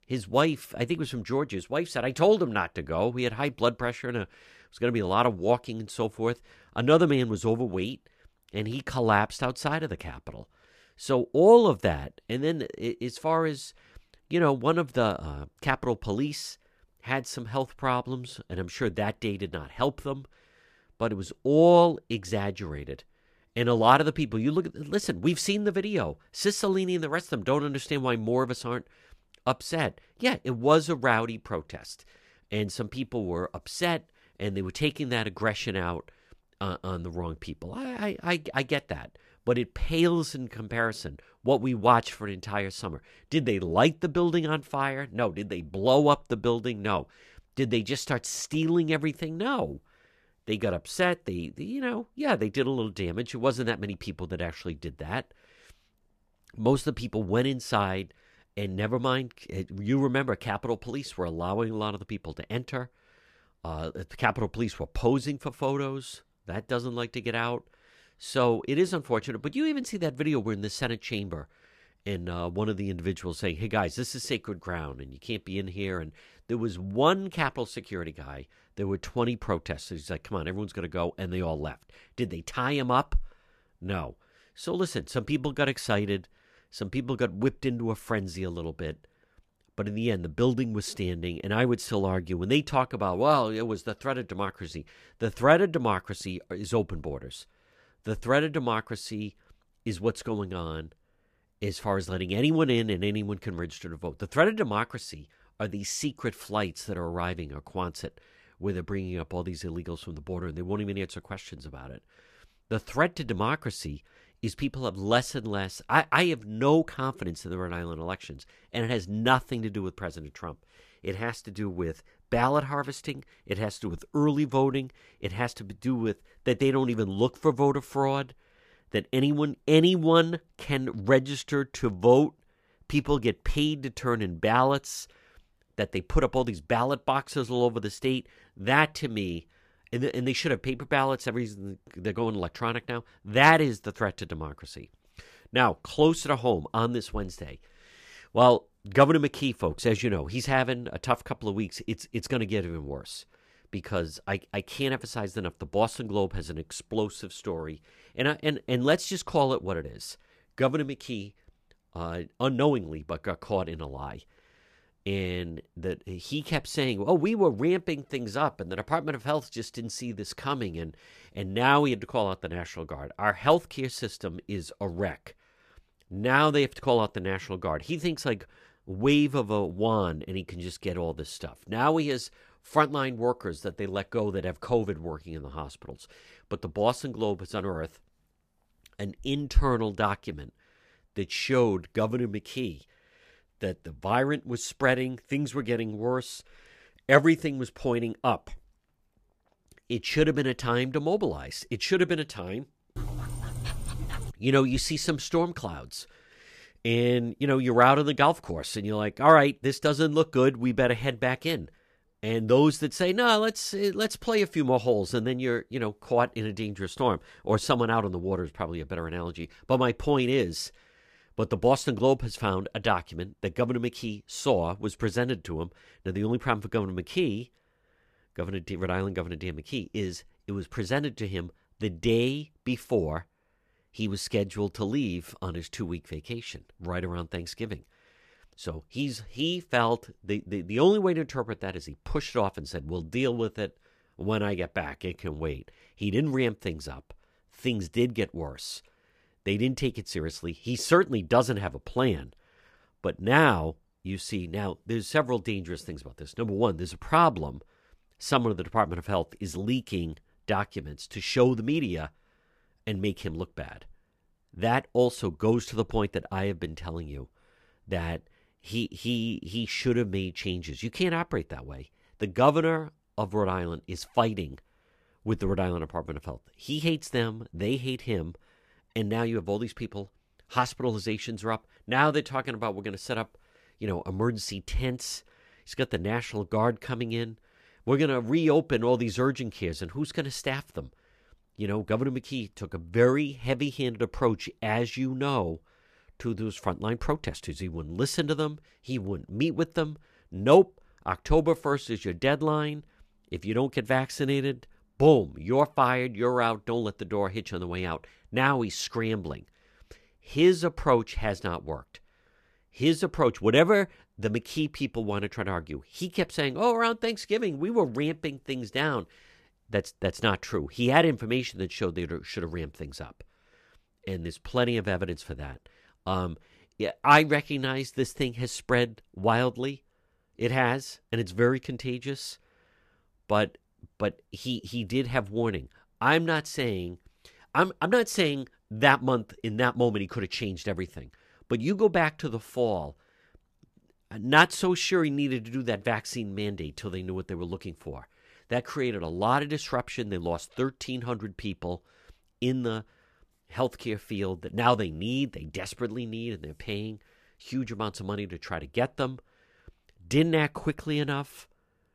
his wife i think it was from georgia his wife said i told him not to go He had high blood pressure and a it's going to be a lot of walking and so forth. Another man was overweight and he collapsed outside of the Capitol. So, all of that. And then, as far as, you know, one of the uh, Capitol police had some health problems and I'm sure that day did not help them, but it was all exaggerated. And a lot of the people, you look at, listen, we've seen the video. Cicilline and the rest of them don't understand why more of us aren't upset. Yeah, it was a rowdy protest and some people were upset. And they were taking that aggression out uh, on the wrong people. I, I I I get that, but it pales in comparison. What we watched for an entire summer. Did they light the building on fire? No. Did they blow up the building? No. Did they just start stealing everything? No. They got upset. They, they you know yeah they did a little damage. It wasn't that many people that actually did that. Most of the people went inside, and never mind. You remember, Capitol Police were allowing a lot of the people to enter. Uh the Capitol police were posing for photos. That doesn't like to get out. So it is unfortunate. But you even see that video we're in the Senate chamber and uh one of the individuals saying, Hey guys, this is sacred ground and you can't be in here. And there was one Capitol security guy. There were 20 protesters. So he's like, Come on, everyone's gonna go, and they all left. Did they tie him up? No. So listen, some people got excited, some people got whipped into a frenzy a little bit. But in the end, the building was standing, and I would still argue, when they talk about, well, it was the threat of democracy, the threat of democracy is open borders. The threat of democracy is what's going on as far as letting anyone in and anyone can register to vote. The threat of democracy are these secret flights that are arriving, or Quonset, where they're bringing up all these illegals from the border, and they won't even answer questions about it. The threat to democracy— these people have less and less. I, I have no confidence in the Rhode Island elections, and it has nothing to do with President Trump. It has to do with ballot harvesting. It has to do with early voting. It has to do with that they don't even look for voter fraud. That anyone anyone can register to vote. People get paid to turn in ballots. That they put up all these ballot boxes all over the state. That to me. And they should have paper ballots every – they're going electronic now. That is the threat to democracy. Now, closer to home on this Wednesday, well, Governor McKee, folks, as you know, he's having a tough couple of weeks. It's, it's going to get even worse because I, I can't emphasize enough the Boston Globe has an explosive story. And, I, and, and let's just call it what it is. Governor McKee uh, unknowingly but got caught in a lie. And that he kept saying, Oh, we were ramping things up, and the Department of Health just didn't see this coming. And and now we had to call out the National Guard. Our healthcare system is a wreck. Now they have to call out the National Guard. He thinks like wave of a wand and he can just get all this stuff. Now he has frontline workers that they let go that have COVID working in the hospitals. But the Boston Globe has unearthed an internal document that showed Governor McKee. That the virant was spreading, things were getting worse. Everything was pointing up. It should have been a time to mobilize. It should have been a time. You know, you see some storm clouds, and you know you're out on the golf course, and you're like, "All right, this doesn't look good. We better head back in." And those that say, "No, let's let's play a few more holes," and then you're you know caught in a dangerous storm, or someone out on the water is probably a better analogy. But my point is. But the Boston Globe has found a document that Governor McKee saw was presented to him. Now the only problem for Governor McKee, Governor D, Rhode Island Governor Dan McKee, is it was presented to him the day before he was scheduled to leave on his two-week vacation, right around Thanksgiving. So he's, he felt the, the, the only way to interpret that is he pushed it off and said, "We'll deal with it when I get back. It can wait." He didn't ramp things up. Things did get worse they didn't take it seriously he certainly doesn't have a plan but now you see now there's several dangerous things about this number one there's a problem someone in the department of health is leaking documents to show the media and make him look bad that also goes to the point that i have been telling you that he he, he should have made changes you can't operate that way the governor of rhode island is fighting with the rhode island department of health he hates them they hate him and now you have all these people, hospitalizations are up. Now they're talking about we're gonna set up, you know, emergency tents. He's got the National Guard coming in. We're gonna reopen all these urgent cares and who's gonna staff them? You know, Governor McKee took a very heavy-handed approach, as you know, to those frontline protesters. He wouldn't listen to them, he wouldn't meet with them. Nope. October first is your deadline. If you don't get vaccinated, Boom, you're fired, you're out, don't let the door hitch on the way out. Now he's scrambling. His approach has not worked. His approach, whatever the McKee people want to try to argue, he kept saying, Oh, around Thanksgiving, we were ramping things down. That's that's not true. He had information that showed they should have ramped things up. And there's plenty of evidence for that. Um yeah, I recognize this thing has spread wildly. It has, and it's very contagious. But but he he did have warning. I'm not saying, I'm I'm not saying that month in that moment he could have changed everything. But you go back to the fall. Not so sure he needed to do that vaccine mandate till they knew what they were looking for. That created a lot of disruption. They lost 1,300 people in the healthcare field that now they need, they desperately need, and they're paying huge amounts of money to try to get them. Didn't act quickly enough.